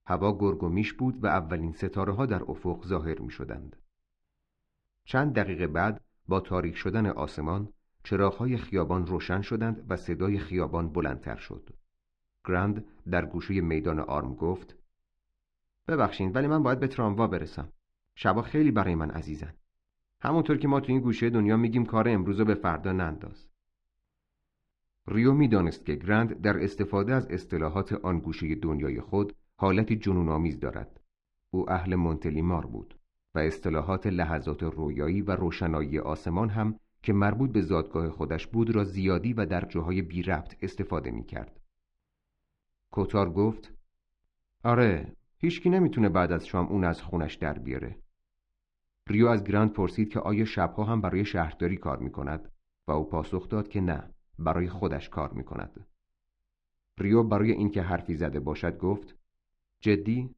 هوا گرگ و میش بود و اولین ستاره ها در افق ظاهر می شدند. چند دقیقه بعد با تاریک شدن آسمان چراغ های خیابان روشن شدند و صدای خیابان بلندتر شد. گرند در گوشه میدان آرم گفت ببخشید ولی من باید به تراموا برسم. شبا خیلی برای من عزیزن. همونطور که ما تو این گوشه دنیا میگیم کار امروز رو به فردا ننداز. ریو میدانست که گرند در استفاده از اصطلاحات آن دنیای خود حالتی جنونآمیز دارد. او اهل مونتلیمار بود و اصطلاحات لحظات رویایی و روشنایی آسمان هم که مربوط به زادگاه خودش بود را زیادی و در جاهای بی ربط استفاده می کرد. کوتار گفت آره، هیچکی نمی تونه بعد از شام اون از خونش در بیاره. ریو از گراند پرسید که آیا شبها هم برای شهرداری کار می کند و او پاسخ داد که نه. برای خودش کار می کند. ریو برای اینکه حرفی زده باشد گفت جدی